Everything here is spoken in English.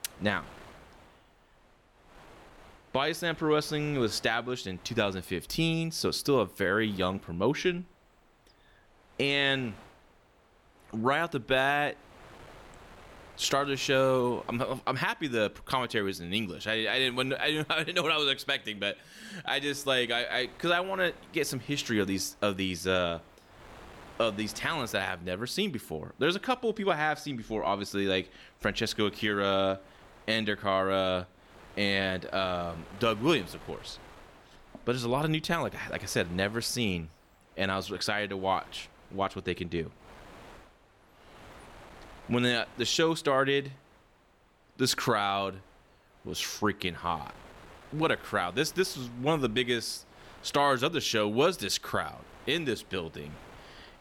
Now, Body Slam Wrestling was established in 2015, so it's still a very young promotion. And right off the bat, started the show. I'm, I'm happy the commentary was in English. I, I, didn't, when, I, didn't, I didn't know what I was expecting, but I just like – because I, I, I want to get some history of these of these, uh, of these talents that I have never seen before. There's a couple of people I have seen before, obviously, like Francesco Akira, Ender Kara, and um, Doug Williams, of course. But there's a lot of new talent, like, like I said, never seen, and I was excited to watch watch what they can do when the, the show started this crowd was freaking hot what a crowd this this was one of the biggest stars of the show was this crowd in this building